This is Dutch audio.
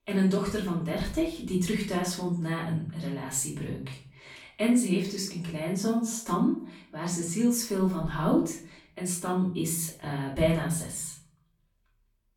en een dochter van 30, die terug thuis woont na een relatiebreuk. En ze heeft dus een kleinzoon, Stan, waar ze zielsveel van houdt. En Stan is uh, bijna zes.